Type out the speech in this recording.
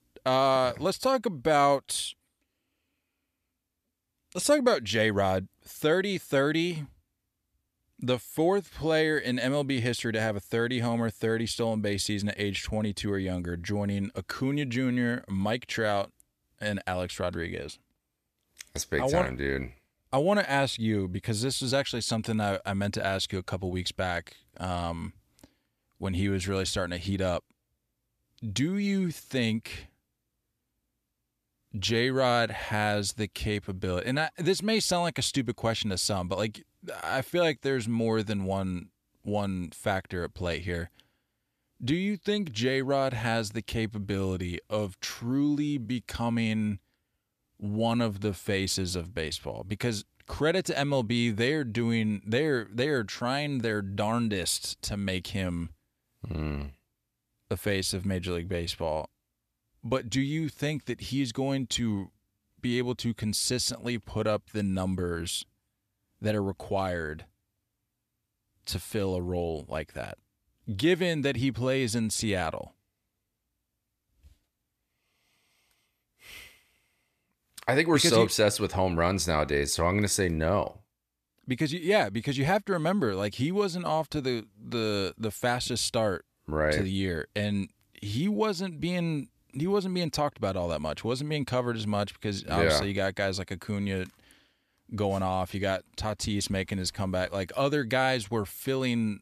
let's talk about let's talk about J. Rod. 30-30, The fourth player in MLB history to have a thirty homer, thirty stolen base season at age twenty two or younger, joining Acuna Jr., Mike Trout, and Alex Rodriguez. That's big wanna, time, dude. I want to ask you because this is actually something I I meant to ask you a couple weeks back, um, when he was really starting to heat up. Do you think J-Rod has the capability and I, this may sound like a stupid question to some, but like I feel like there's more than one one factor at play here. Do you think J-Rod has the capability of truly becoming one of the faces of baseball? Because credit to MLB, they are doing they're they are trying their darndest to make him. Mm. The face of Major League Baseball, but do you think that he's going to be able to consistently put up the numbers that are required to fill a role like that? Given that he plays in Seattle, I think we're, we're so, so obsessed th- with home runs nowadays. So I'm going to say no, because you, yeah, because you have to remember, like he wasn't off to the the the fastest start right to the year and he wasn't being he wasn't being talked about all that much wasn't being covered as much because obviously yeah. you got guys like Acuna going off you got tatis making his comeback like other guys were filling